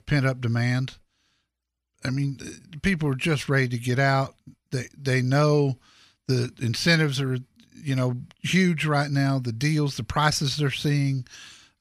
pent up demand i mean people are just ready to get out they they know the incentives are you know huge right now the deals the prices they're seeing